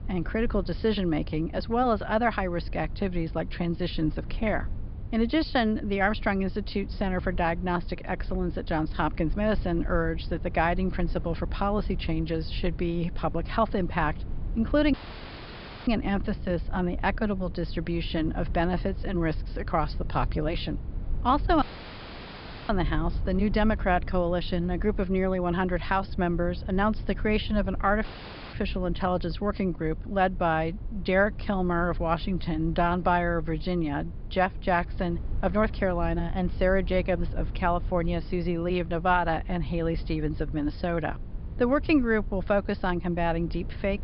and critical decision making, as well as other high risk activities like transitions of care. In addition, the Armstrong Institute Center for Diagnostic Excellence at Johns Hopkins Medicine urged that the guiding principle for policy changes should be public health impact, including an emphasis on the equitable distribution of benefits and risks across the population. Also on the House, the New Democrat Coalition, a group of nearly 100 House members, announced the creation of an artificial intelligence working group led by Derek Kilmer of Washington, Don Byer of Virginia, Jeff Jackson of North Carolina, and Sarah Jacobs of California, Susie Lee of Nevada, and Haley Stevens of Minnesota. The working group will focus on combating deep